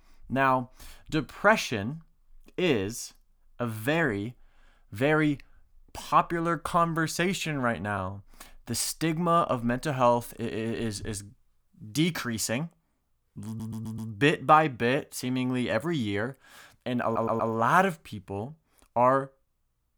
Now, depression is a very, very popular conversation right now. The stigma of mental health is is decreasing. Bit by bit, seemingly every year. And a lot of people are